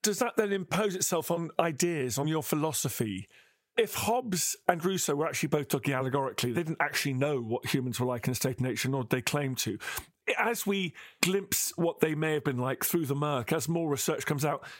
does that then impose itself on ideas on your philosophy? If Hobbes and Rousseau were actually both talking allegorically, they didn't actually know what humans were like in a state of nature, nor did they claim to. As we glimpse what they may have been like through the murk, as more research comes out,